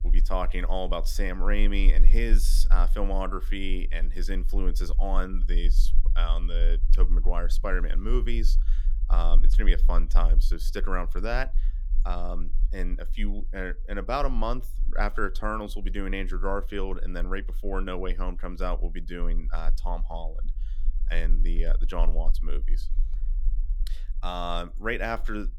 we'll be talking all about sam raimi and his uh, filmography and his influences on, these, on the toby mcguire spider-man movies um, it's going to be a fun time so stick around for that um, in a few in about a month after eternals we'll be doing andrew garfield and then right before no way home comes out we'll be doing uh, tom holland and the, uh, the John Watts movies, uh, right after,